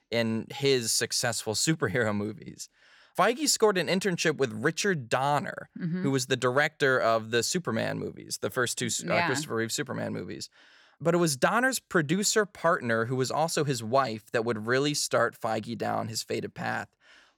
In his successful superhero movies, Feige scored an internship with Richard Donner, mm-hmm. who was the director of the Superman movies, the first two uh, yeah. Christopher Reeve Superman movies. But it was Donner's producer partner, who was also his wife, that would really start Feige down his fated path.